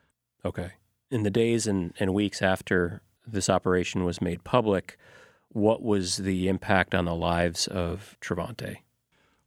Okay. In the days and, and weeks after this operation was made public, what was the impact on the lives of Travante?